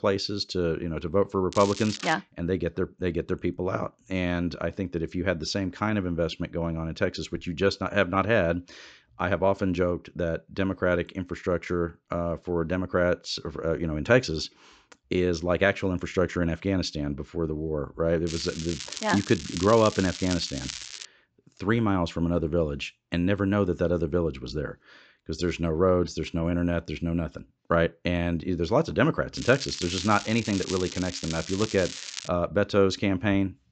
to you know to vote for Republicans. Yeah. And they get their they get their people out. And I think that if you had the same kind of investment going on in Texas, which you just not have not had. I have often joked that democratic infrastructure uh, for Democrats, uh, you know, in Texas, is like actual infrastructure in Afghanistan before the war. Right? It was the, yeah. you could grow up in Afghanistan, three miles from another village, and never know that that other village was there. Because there's no roads, there's no internet, there's no nothing, right? And there's lots of Democrats in Texas. There's just not anything that really connects them. Now, if you look at uh, Beto's campaign